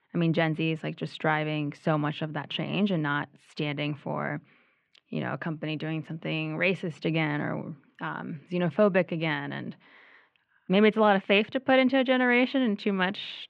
I mean, Gen Z is like just driving so much of that change and not standing for, you know, a company doing something racist again or um, xenophobic again. And maybe it's a lot of faith to put into a generation and too much